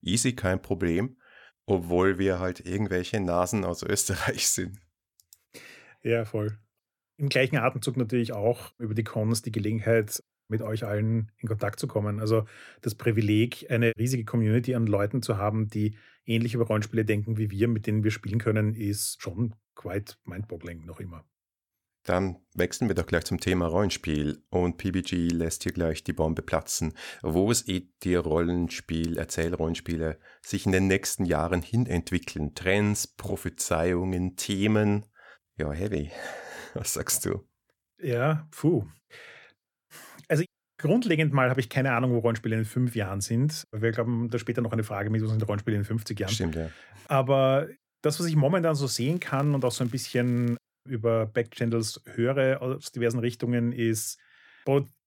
easy, kein Problem, obwohl wir halt irgendwelche Nasen aus Österreich sind. Ja, voll. Im gleichen Atemzug natürlich auch über die Kons die Gelegenheit, mit euch allen in Kontakt zu kommen. Also das Privileg, eine riesige Community an Leuten zu haben, die ähnlich über Rollenspiele denken wie wir, mit denen wir spielen können, ist schon quite mind-boggling noch immer. Dann wechseln wir doch gleich zum Thema Rollenspiel. Und PBG lässt hier gleich die Bombe platzen. Wo es die Rollenspiel-Erzählrollenspiele sich in den nächsten Jahren hinentwickeln. Trends, Prophezeiungen, Themen. Ja, heavy. Was sagst du? Ja, puh. Grundlegend mal habe ich keine Ahnung, wo Rollenspiele in fünf Jahren sind. Wir haben da später noch eine Frage mit, wo sind die Rollenspiele in 50 Jahren. Stimmt, ja. Aber das, was ich momentan so sehen kann und auch so ein bisschen über Backchannels höre aus diversen Richtungen, ist,